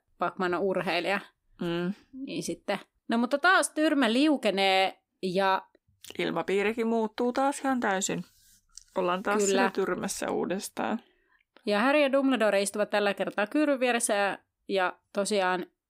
pakmana urheilija. Mm. Niin sitten. No mutta taas tyrmä liukenee, ja... Ilmapiirikin muuttuu taas ihan täysin. Ollaan taas tyrmässä uudestaan. Ja Harry ja Dumbledore istuvat tällä kertaa kyyryn vieressä ja, ja tosiaan